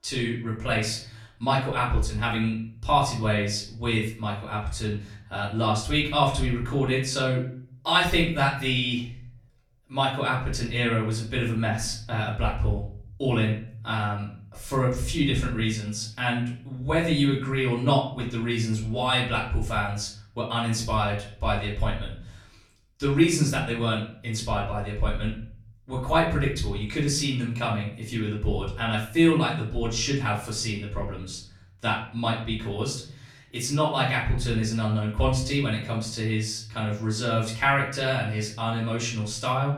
to replace. Michael Appleton having parted ways with Michael Appleton uh, last week after we recorded. So I think that the Michael Appleton era was a bit of a mess uh, at Blackpool, all in, um, for a few different reasons. And whether you agree or not with the reasons why Blackpool fans were uninspired by the appointment, the reasons that they weren't inspired by the appointment were quite predictable. You could have seen them coming if you were the board. And I feel like the board should have foreseen the problems that might be caused. It's not like Appleton is an unknown quantity when it comes to his kind of reserved character and his unemotional style.